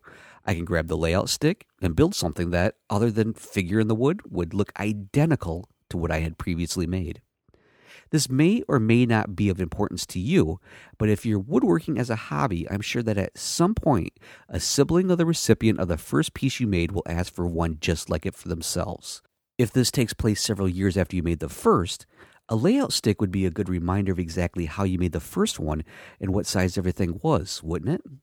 I can grab the layout stick and build something that, other than figure in the wood, would look identical to what I had previously made. This may or may not be of importance to you, but if you're woodworking as a hobby, I'm sure that at some point, a sibling of the recipient of the first piece you made will ask for one just like it for themselves. If this takes place several years after you made the first, a layout stick would be a good reminder of exactly how you made the first one and what size everything was, wouldn't it?